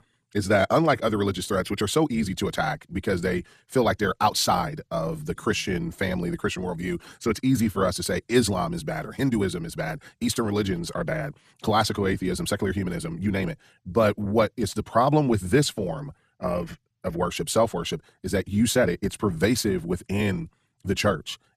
is that unlike other religious threats, which are so easy to attack because they Feel like they're outside of the Christian family, the Christian worldview. So it's easy for us to say Islam is bad or Hinduism is bad, Eastern religions are bad, classical atheism, secular humanism, you name it. But what is the problem with this form of, of worship, self worship, is that you said it, it's pervasive within the church.